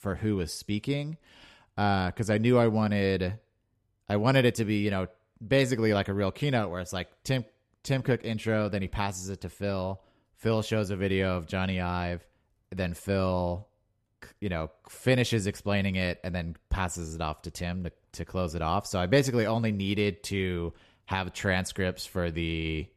who was speaking, because uh, I knew I wanted, I wanted it to be you know basically like a real keynote where it's like Tim Tim Cook intro, then he passes it to Phil, Phil shows a video of Johnny Ive, then Phil, you know finishes explaining it and then passes it off to Tim to. To close it off, so I basically only needed to have transcripts for the